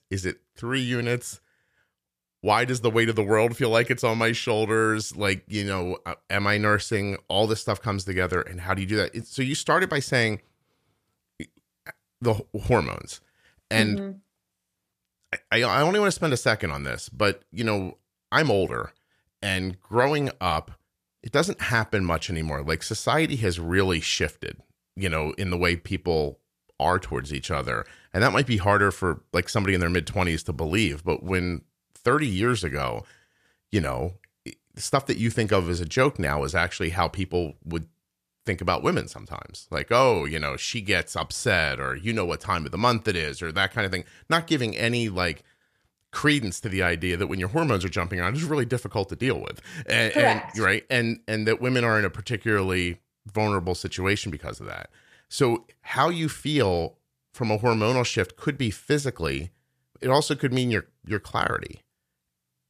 is it Three units. Why does the weight of the world feel like it's on my shoulders? Like, you know, am I nursing? All this stuff comes together. And how do you do that? So you started by saying the hormones. And mm-hmm. I, I only want to spend a second on this, but, you know, I'm older and growing up, it doesn't happen much anymore. Like society has really shifted, you know, in the way people. Are towards each other, and that might be harder for like somebody in their mid twenties to believe. But when thirty years ago, you know, stuff that you think of as a joke now is actually how people would think about women sometimes. Like, oh, you know, she gets upset, or you know what time of the month it is, or that kind of thing. Not giving any like credence to the idea that when your hormones are jumping around, it's really difficult to deal with, and, and right, and and that women are in a particularly vulnerable situation because of that. So how you feel from a hormonal shift could be physically it also could mean your, your clarity.